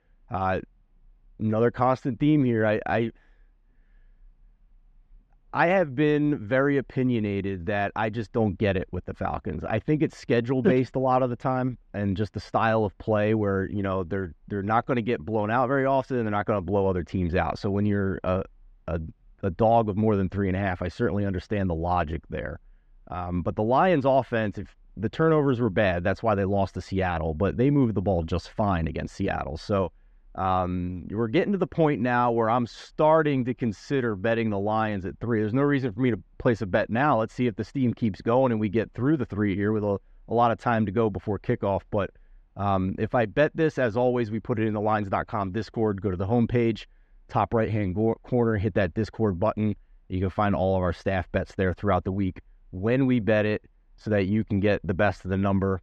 uh, another constant theme here. I I I have been very opinionated that I just don't get it with the Falcons. I think it's schedule based a lot of the time, and just the style of play where you know they're they're not going to get blown out very often, and they're not going to blow other teams out. So when you're a, a a dog of more than three and a half, I certainly understand the logic there. Um, but the Lions' offense, if the turnovers were bad, that's why they lost to Seattle. But they moved the ball just fine against Seattle. So. Um, we're getting to the point now where I'm starting to consider betting the Lions at 3. There's no reason for me to place a bet now. Let's see if the steam keeps going and we get through the 3 here with a, a lot of time to go before kickoff, but um, if I bet this as always we put it in the lines.com Discord, go to the homepage, top right hand go- corner, hit that Discord button. You can find all of our staff bets there throughout the week when we bet it so that you can get the best of the number.